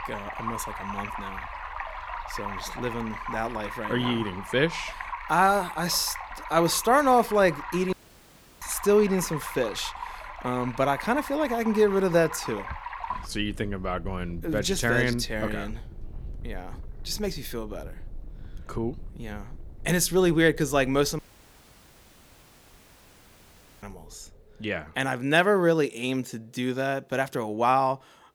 uh, almost like a month now. So, I'm just living that life right Are now. Are you eating fish? I, I, st- I was starting off like eating, still eating some fish. Um, but I kind of feel like I can get rid of that too. So, you think about going vegetarian? Just vegetarian. Okay. Yeah. Just makes me feel better. Cool. Yeah. And it's really weird because like most of animals. Yeah. And I've never really aimed to do that, but after a while,